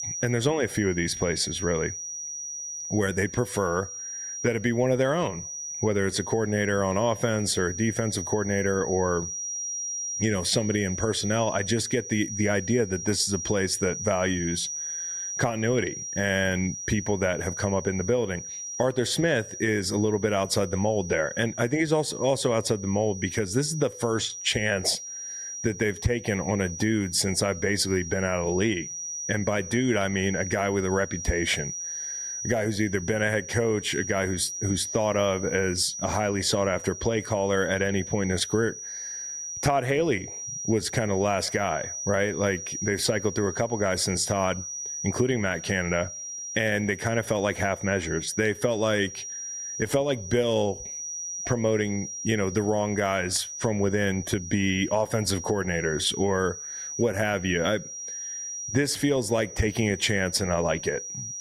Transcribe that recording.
and there's only a few of these places really where they prefer that it be one of their own whether it's a coordinator on offense or a defensive coordinator or you know somebody in personnel i just get the, the idea that this is a place that values continuity and people that have come up in the building arthur smith is a little bit outside the mold there and i think he's also, also outside the mold because this is the first chance that they've taken on a dude since i've basically been out of the league and by dude, I mean a guy with a reputation, a guy who's either been a head coach, a guy who's who's thought of as a highly sought after play caller at any point in his career. Todd Haley was kind of the last guy, right? Like they've cycled through a couple guys since Todd, including Matt Canada, and they kind of felt like half measures. They felt like it felt like Bill promoting, you know, the wrong guys from within to be offensive coordinators or what have you. I, this feels like taking a chance and I like it.